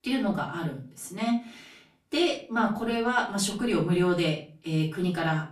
ていうのがあるんですね。で、まあこれは、まあ食料無料で、え、国から